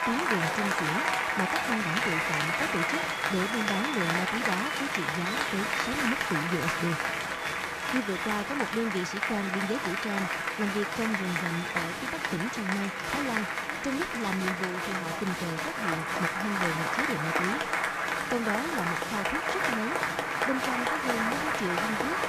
tuyến đường trung chuyển mà các băng đảng tội phạm có tổ chức để buôn bán lượng ma túy đá với trị giá tới 61 tỷ USD. Như vừa qua có một đơn vị sĩ quan biên giới Vũ Trang làm việc trong rừng rậm ở phía Bắc tỉnh Trang Mai, Thái Lan, trong lúc làm nhiệm vụ thì họ tình cờ phát hiện một hang động chứa đầy ma túy. Trong đó là một kho thuốc rất lớn, bên trong có hơn 5 triệu viên thuốc